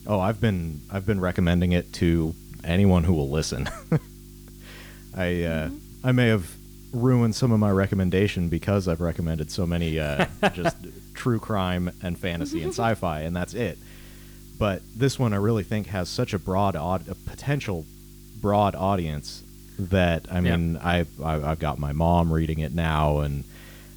Oh, I've been I've been recommending it to anyone who will listen. I mm-hmm. uh, I may have ruined some of my recommendation because I've recommended so many uh, just true crime and fantasy and sci-fi, and that's it. But this one I really think has such a broad, a potential broad audience that I mean, yeah. I, I I've got my mom reading it now, and